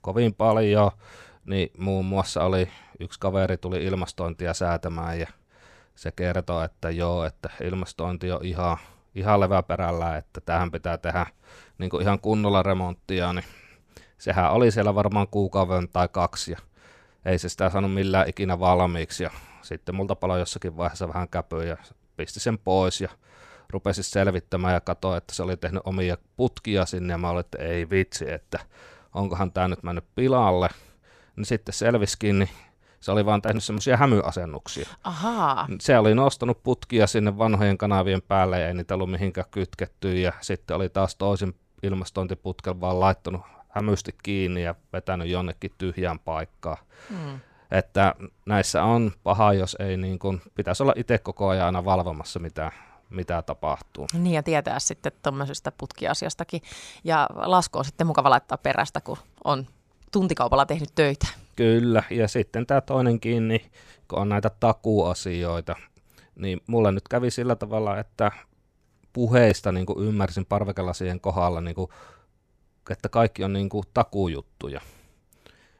kovin paljon, niin muun muassa oli yksi kaveri tuli ilmastointia säätämään ja se kertoi, että joo, että ilmastointi on ihan Ihan levän perällä, että tähän pitää tehdä niin kuin ihan kunnolla remonttia, niin sehän oli siellä varmaan kuukauden tai kaksi, ja ei se sitä saanut millään ikinä valmiiksi, ja sitten multa paloi jossakin vaiheessa vähän käpyä, ja pisti sen pois, ja rupesi selvittämään, ja katsoi, että se oli tehnyt omia putkia sinne, ja mä olin, että ei vitsi, että onkohan tämä nyt mennyt pilalle, niin sitten selviskin, niin se oli vaan tehnyt semmoisia hämyasennuksia. Ahaa. Se oli nostanut putkia sinne vanhojen kanavien päälle ja ei niitä ollut mihinkään kytketty. Ja sitten oli taas toisin ilmastointiputken vaan laittanut hämysti kiinni ja vetänyt jonnekin tyhjään paikkaa. Hmm. Että näissä on paha, jos ei niin kuin pitäisi olla itse koko ajan aina valvomassa, mitä, mitä tapahtuu. Niin ja tietää sitten tuommoisesta putkiasiastakin. Ja lasku on sitten mukava laittaa perästä, kun on tuntikaupalla tehnyt töitä. Kyllä. Ja sitten tämä toinenkin, niin kun on näitä takuasioita, niin mulle nyt kävi sillä tavalla, että puheista niin ymmärsin parvekelasien kohdalla, niin kun, että kaikki on niin kun, takujuttuja.